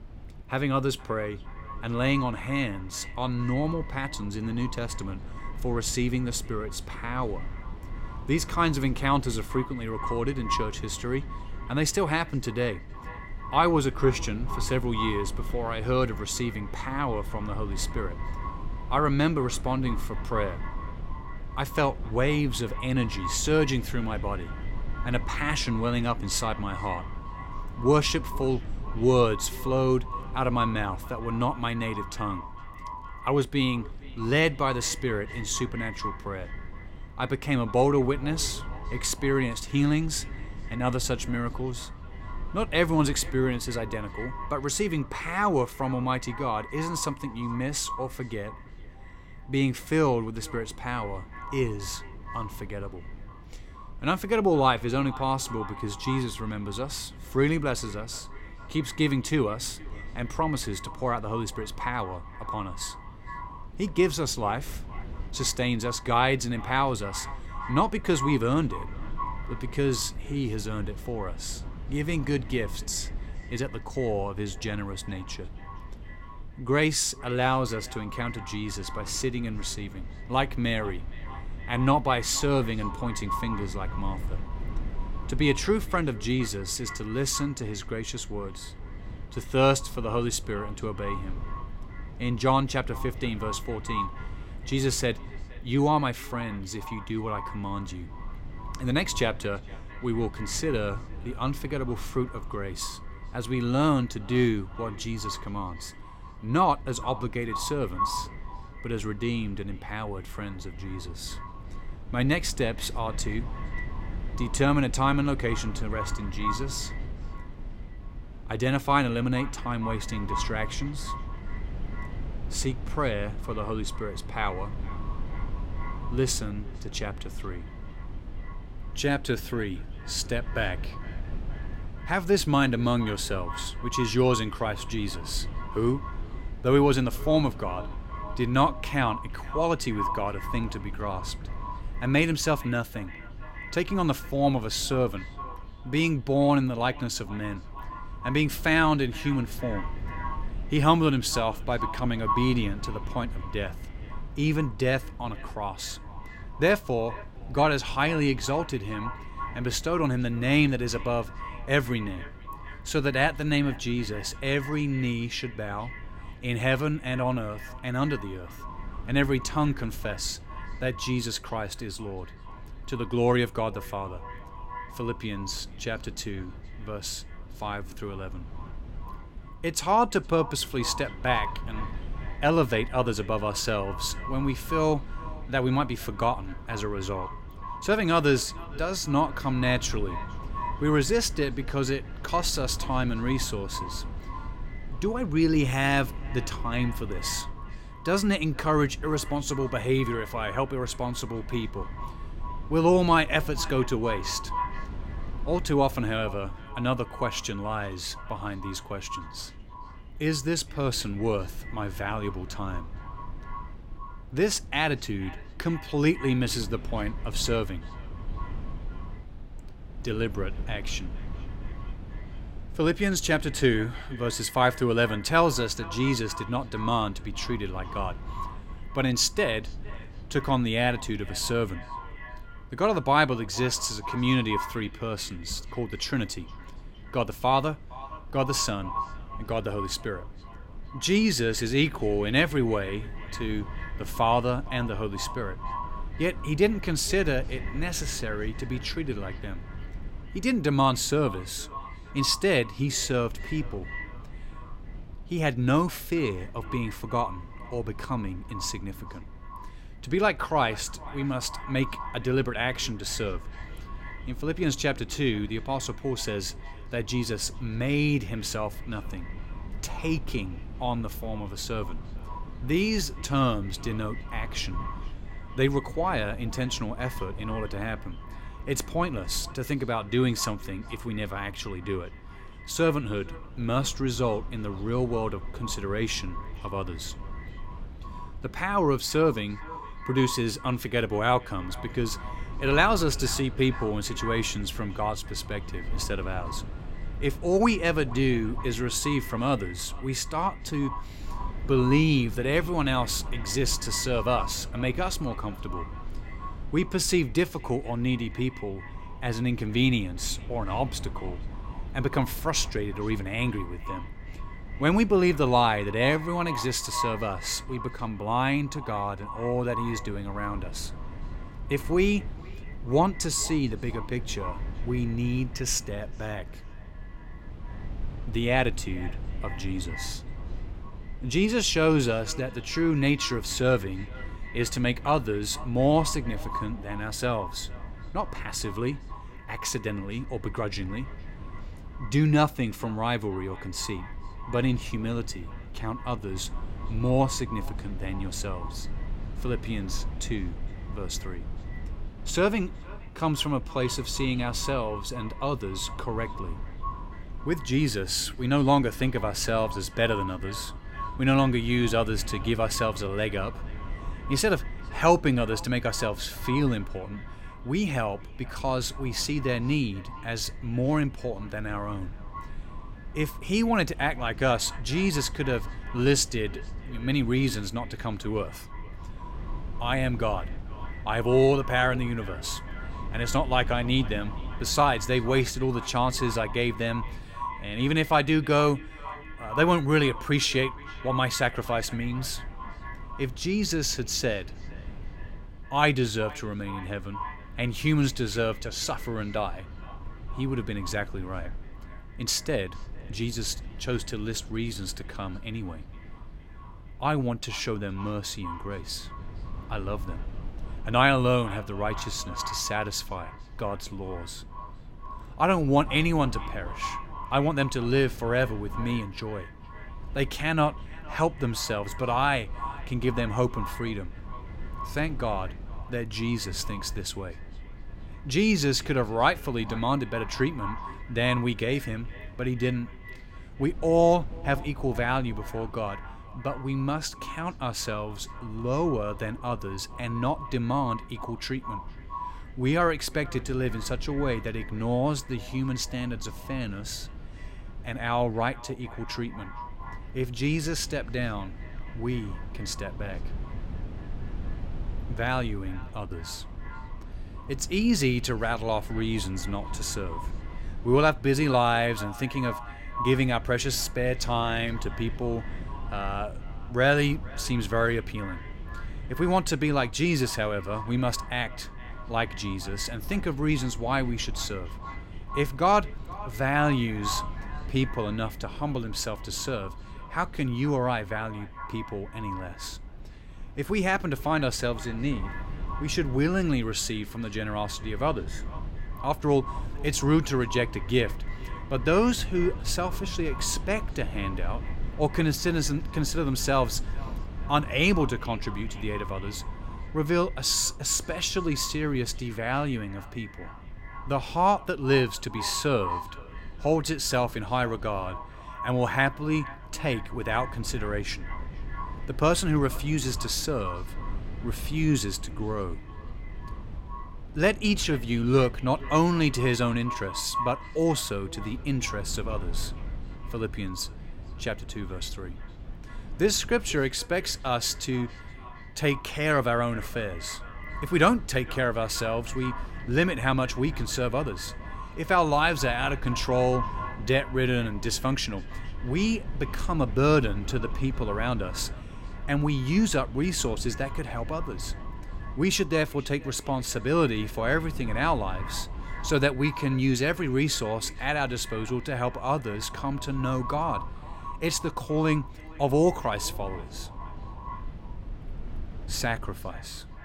having others pray and laying on hands are normal patterns in the New Testament for receiving the Spirit's power. These kinds of encounters are frequently recorded in church history, and they still happen today. I was a Christian for several years before I heard of receiving power from the Holy Spirit. I remember responding for prayer. I felt waves of energy surging through my body and a passion welling up inside my heart. Worshipful words flowed out of my mouth that were not my native tongue. I was being led by the Spirit in supernatural prayer. I became a bolder witness, experienced healings and other such miracles. Not everyone's experience is identical, but receiving power from Almighty God isn't something you miss or forget. Being filled with the Spirit's power is unforgettable. An unforgettable life is only possible because Jesus remembers us, freely blesses us, keeps giving to us, and promises to pour out the Holy Spirit's power upon us. He gives us life, sustains us, guides, and empowers us, not because we've earned it, but because He has earned it for us giving good gifts is at the core of his generous nature grace allows us to encounter jesus by sitting and receiving like mary and not by serving and pointing fingers like martha to be a true friend of jesus is to listen to his gracious words to thirst for the holy spirit and to obey him in john chapter 15 verse 14 jesus said you are my friends if you do what i command you in the next chapter we will consider the unforgettable fruit of grace as we learn to do what Jesus commands, not as obligated servants, but as redeemed and empowered friends of Jesus. My next steps are to determine a time and location to rest in Jesus, identify and eliminate time wasting distractions, seek prayer for the Holy Spirit's power, listen to chapter 3. Chapter 3. Step back. Have this mind among yourselves which is yours in Christ Jesus, who, though he was in the form of God, did not count equality with God a thing to be grasped, and made himself nothing, taking on the form of a servant, being born in the likeness of men, and being found in human form. He humbled himself by becoming obedient to the point of death, even death on a cross. Therefore, God has highly exalted him and bestowed on him the name that is above every name so that at the name of Jesus every knee should bow in heaven and on earth and under the earth and every tongue confess that Jesus Christ is lord to the glory of God the father philippians chapter 2 verse 5 through 11 it's hard to purposefully step back and elevate others above ourselves when we feel that we might be forgotten as a result Serving others does not come naturally. We resist it because it costs us time and resources. Do I really have the time for this? Doesn't it encourage irresponsible behavior if I help irresponsible people? Will all my efforts go to waste? All too often, however, another question lies behind these questions Is this person worth my valuable time? This attitude Completely misses the point of serving. Deliberate action. Philippians chapter 2, verses 5 through 11, tells us that Jesus did not demand to be treated like God, but instead took on the attitude of a servant. The God of the Bible exists as a community of three persons called the Trinity God the Father, God the Son, and God the Holy Spirit. Jesus is equal in every way to the Father and the Holy Spirit. Yet he didn't consider it necessary to be treated like them. He didn't demand service. Instead, he served people. He had no fear of being forgotten or becoming insignificant. To be like Christ, we must make a deliberate action to serve. In Philippians chapter 2, the Apostle Paul says that Jesus made himself nothing, taking on the form of a servant. These terms denote action. They require intentional effort in order to happen. It's pointless to think about doing something if we never actually do it. Servanthood must result in the real world of consideration of others. The power of serving produces unforgettable outcomes because it allows us to see people and situations from God's perspective instead of ours. If all we ever do is receive from others, we start to. Believe that everyone else exists to serve us and make us more comfortable. We perceive difficult or needy people as an inconvenience or an obstacle and become frustrated or even angry with them. When we believe the lie that everyone exists to serve us, we become blind to God and all that He is doing around us. If we want to see the bigger picture, we need to step back. The Attitude of Jesus. Jesus shows us that the true nature of serving is to make others more significant than ourselves, not passively, accidentally, or begrudgingly. Do nothing from rivalry or conceit, but in humility count others more significant than yourselves. Philippians 2, verse 3. Serving comes from a place of seeing ourselves and others correctly. With Jesus, we no longer think of ourselves as better than others. We no longer use others to give ourselves a leg up. Instead of helping others to make ourselves feel important, we help because we see their need as more important than our own. If He wanted to act like us, Jesus could have listed many reasons not to come to earth. I am God. I have all the power in the universe. And it's not like I need them. Besides, they've wasted all the chances I gave them. And even if I do go, uh, they won't really appreciate what my sacrifice means if jesus had said i deserve to remain in heaven and humans deserve to suffer and die he would have been exactly right instead jesus chose to list reasons to come anyway i want to show them mercy and grace i love them and i alone have the righteousness to satisfy god's laws i don't want anyone to perish i want them to live forever with me in joy they cannot Help themselves, but I can give them hope and freedom. Thank God that Jesus thinks this way. Jesus could have rightfully demanded better treatment than we gave him, but he didn't. We all have equal value before God, but we must count ourselves lower than others and not demand equal treatment. We are expected to live in such a way that ignores the human standards of fairness and our right to equal treatment. If Jesus stepped down, we can step back. Valuing others, it's easy to rattle off reasons not to serve. We will have busy lives, and thinking of giving our precious spare time to people uh, rarely seems very appealing. If we want to be like Jesus, however, we must act like Jesus and think of reasons why we should serve. If God values people enough to humble himself to serve. How can you or I value people any less? If we happen to find ourselves in need, we should willingly receive from the generosity of others. After all, it's rude to reject a gift. But those who selfishly expect a handout or consider themselves unable to contribute to the aid of others reveal a especially serious devaluing of people. The heart that lives to be served holds itself in high regard and will happily take without consideration the person who refuses to serve refuses to grow let each of you look not only to his own interests but also to the interests of others philippians chapter 2 verse 3 this scripture expects us to take care of our own affairs if we don't take care of ourselves we limit how much we can serve others if our lives are out of control debt ridden and dysfunctional we become a burden to the people around us and we use up resources that could help others. We should therefore take responsibility for everything in our lives so that we can use every resource at our disposal to help others come to know God. It's the calling of all Christ followers. Sacrifice